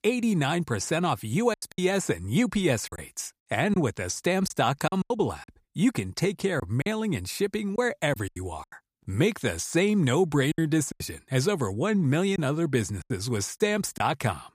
89% off USPS and UPS rates and with the Stamps.com mobile app. You can take care of mailing and shipping wherever you are. Make the same no brainer decision as over 1 million other businesses with Stamps.com.